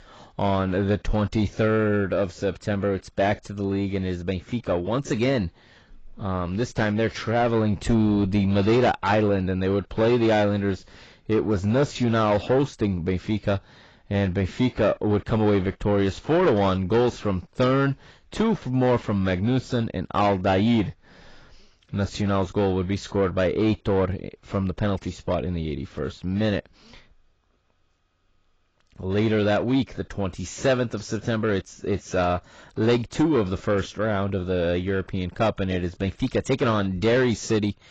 On the 23rd of September, it's back to the league, and it is Benfica once again. Um, this time they're traveling to the Madeira Island and they would play the Islanders. It was Nacional hosting Benfica and Benfica would come away victorious 4-1. Goals from Thurn, two for more from Magnussen and Al-Daid. Nacional's goal would be scored by Eitor from the penalty spot in the 81st minute. Later that week, the twenty-seventh of September, it's it's uh, leg two of the first round of the European Cup and it is Benfica taking on Derry City.